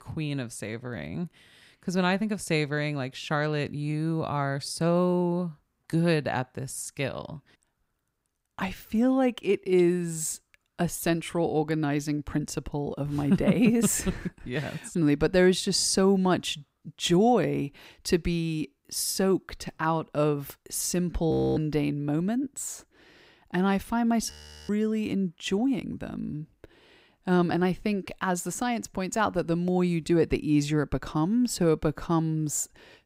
queen of savoring because when I think of savoring, like Charlotte, you are so good at this skill. I feel like it is a central organizing principle of my days. yes. but there is just so much joy to be soaked out of simple mundane moments. And I find myself really enjoying them. Um, and I think, as the science points out, that the more you do it, the easier it becomes. So it becomes